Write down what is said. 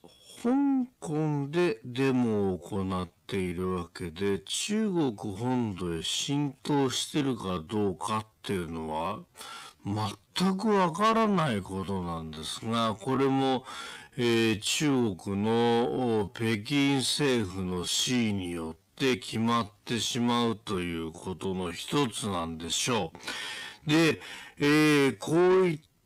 香港でデモを行っているわけで中国本土へ浸透しているかどうかというのは全くわからないことなんですがこれも、えー、中国の北京政府の死意によって決まってしまうということの1つなんでしょう。でえーこういった